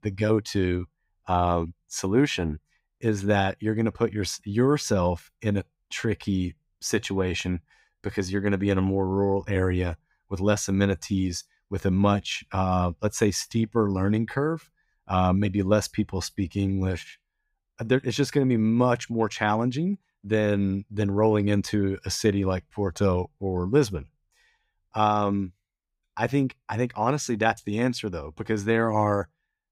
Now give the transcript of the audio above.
the go-to uh solution is that you're going to put your yourself in a tricky situation because you're going to be in a more rural area with less amenities with a much, uh, let's say, steeper learning curve, uh, maybe less people speak English. There, it's just going to be much more challenging than than rolling into a city like Porto or Lisbon. Um, I think I think honestly that's the answer though, because there are